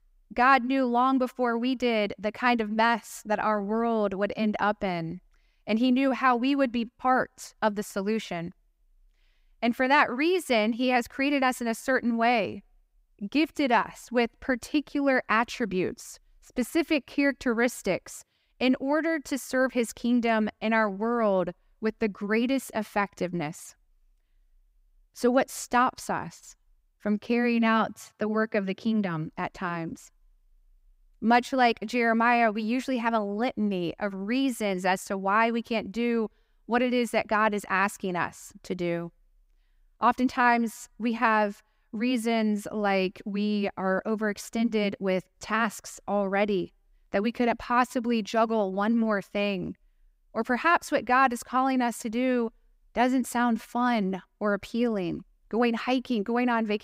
God knew long before we did the kind of mess that our world would end up in, and He knew how we would be part of the solution and for that reason he has created us in a certain way gifted us with particular attributes specific characteristics in order to serve his kingdom and our world with the greatest effectiveness so what stops us from carrying out the work of the kingdom at times. much like jeremiah we usually have a litany of reasons as to why we can't do what it is that god is asking us to do oftentimes we have reasons like we are overextended with tasks already that we couldn't possibly juggle one more thing or perhaps what god is calling us to do doesn't sound fun or appealing going hiking going on